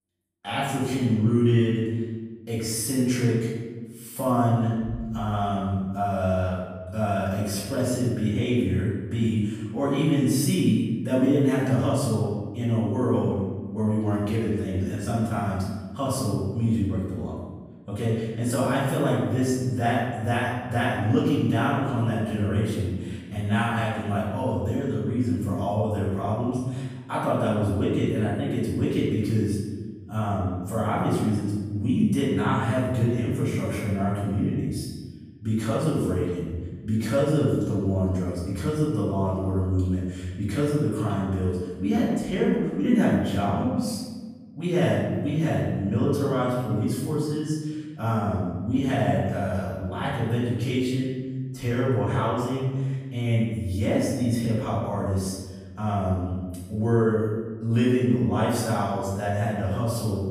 African rooted, eccentric, fun, um, uh, uh, expressive behavior. B, or even C, that we didn't have to hustle in a world where we weren't given things. And sometimes hustle means you break the law. Okay. And so I feel like this, that, that, that looking down upon that generation and now acting like, oh, they're the reason for all of their problems. I thought that was wicked. And I think it's wicked because, um, for obvious reasons, we did not have good infrastructure in our communities because of Reagan, because of the war on drugs, because of the law and order movement, because of the crime bills. We had terrible, we didn't have jobs we had we had militarized police forces um, we had a uh, lack of education terrible housing and yes these hip hop artists um were living lifestyles that had to hustle